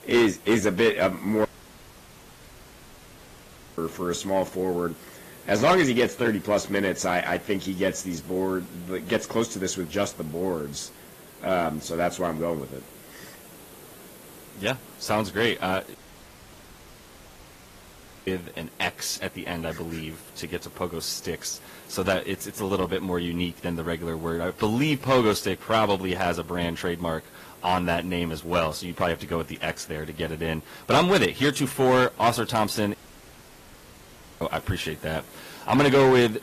Is is a bit of more leaper for a small forward. As long as he gets thirty plus minutes, I I think he gets these boards. Gets close to this with just the boards. Um, So that's why I'm going with it. Yeah. Sounds great. Uh, with an X at the end, I believe, to get to pogo sticks, so that it's, it's a little bit more unique than the regular word. I believe pogo stick probably has a brand trademark on that name as well, so you'd probably have to go with the X there to get it in. But I'm with it. Here to four, Oscar Thompson show. I appreciate that. I'm gonna go with